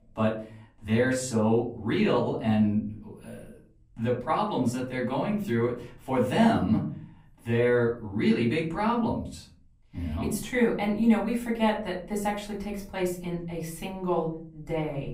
but they're so real. and uh, the problems that they're going through, for them, they're really big problems. You know? it's true. and, you know, we forget that this actually takes place in a single, day.